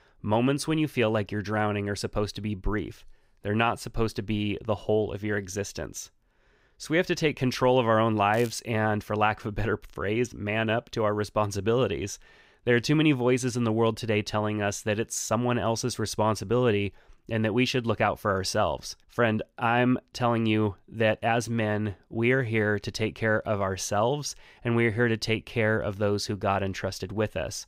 moments when you feel like you're drowning are supposed to be brief, they're not supposed to be the whole of your existence. So we have to take control of our own lives and, for lack of a better phrase, man up to our responsibilities. There are too many voices in the world today telling us that it's someone else's responsibility and that we should look out for ourselves. Friend, I'm telling you that as men, we are here to take care of ourselves and we are here to take care of those who God entrusted with us.